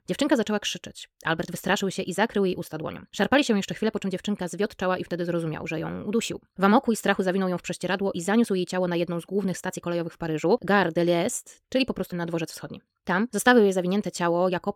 Dziewczynka zaczęła krzyczeć. Albert wystraszył się i zakrył jej usta dłonią. Szarpali się jeszcze chwilę, po czym dziewczynka zwiotczała i wtedy zrozumiał, że ją udusił. Wamoku i strachu zawinął ją w prześcieradło i zaniósł jej ciało na jedną z głównych stacji kolejowych w Paryżu, Gare de l'Est, czyli po prostu na dworzec wschodni. Tam zostawił jej zawinięte ciało jako